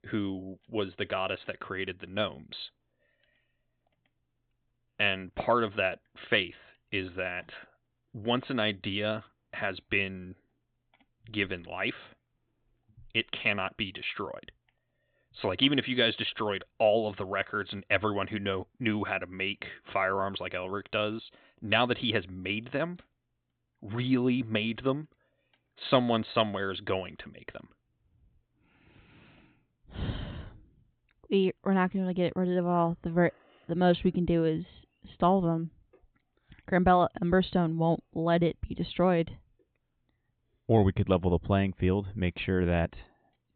who was the goddess that created the gnomes. And part of that faith is that once an idea has been given life, it cannot be destroyed. So, like, even if you guys destroyed all of the records and everyone who know knew how to make firearms, like Elric does, now that he has made them, really made them, someone somewhere is going to make them. we we're not going to get rid of it all. the ver- The most we can do is. Stall them. Grimbella Emberstone won't let it be destroyed. Or we could level the playing field, make sure that